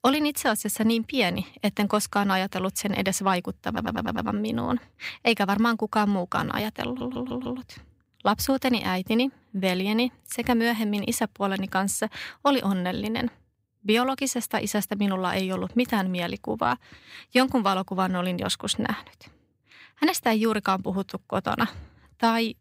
Olin itse asiassa niin pieni, etten koskaan ajatellut sen edes vaikuttavan minuun, eikä varmaan kukaan muukaan ajatellut. Lapsuuteni äitini, veljeni sekä myöhemmin isäpuoleni kanssa oli onnellinen. Biologisesta isästä minulla ei ollut mitään mielikuvaa. Jonkun valokuvan olin joskus nähnyt. Hänestä ei juurikaan puhuttu kotona. Tai